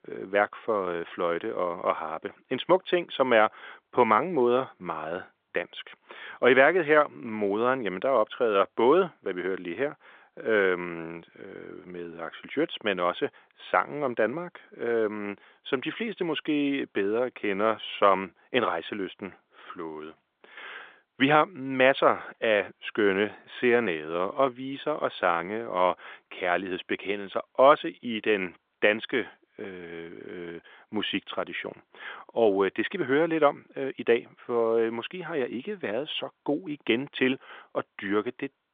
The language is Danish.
værk for fløjte og, og harpe. En smuk ting, som er på mange måder meget dansk. Og i værket her, Moderen, jamen der optræder både, hvad vi hørte lige her, øh, øh, med Axel Schürtz, men også sangen om Danmark, øh, som de fleste måske bedre kender som en rejseløsten flåde. Vi har masser af skønne serenæder og viser og sange og kærlighedsbekendelser, også i den danske Øh, musiktradition. Og øh, det skal vi høre lidt om øh, i dag, for øh, måske har jeg ikke været så god igen til at dyrke det